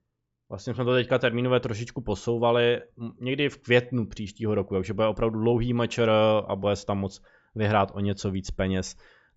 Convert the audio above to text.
Vlastně jsme to teďka termínové trošičku posouvali někdy v květnu příštího roku, takže bude opravdu dlouhý mačer a bude se tam moc vyhrát o něco víc peněz